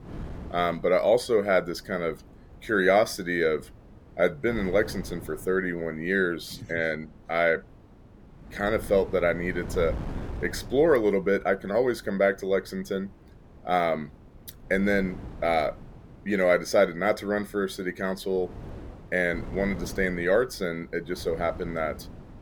um, but i also had this kind of curiosity of i've been in lexington for 31 years and i kind of felt that i needed to explore a little bit i can always come back to lexington um, and then uh, you know i decided not to run for city council and wanted to stay in the arts and it just so happened that